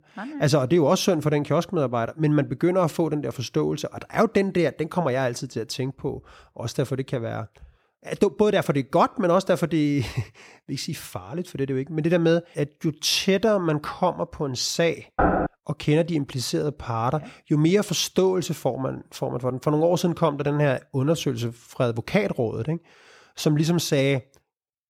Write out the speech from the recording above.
Altså, og det er jo også synd for den kioskmedarbejder, men man begynder at få den der forståelse, og der er jo den der, den kommer jeg altid til at tænke på, også derfor det kan være at både derfor det er godt, men også derfor det er, vil ikke sige farligt, for det, det er det jo ikke, men det der med, at jo tættere man kommer på en sag, og kender de implicerede parter, ja. jo mere forståelse får man, får man for den. For nogle år siden kom der den her undersøgelse fra advokatrådet, ikke? som ligesom sagde,